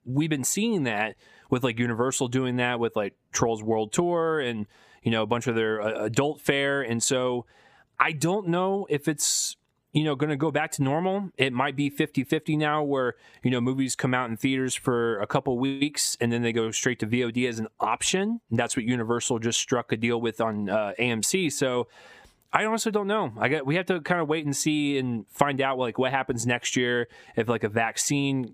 we've been seeing that with like universal doing that with like trolls world tour and you know a bunch of their adult fare and so i don't know if it's you know going to go back to normal it might be 50-50 now where you know movies come out in theaters for a couple of weeks and then they go straight to vod as an option and that's what universal just struck a deal with on uh, amc so I honestly don't know. I got we have to kind of wait and see and find out like what happens next year if like a vaccine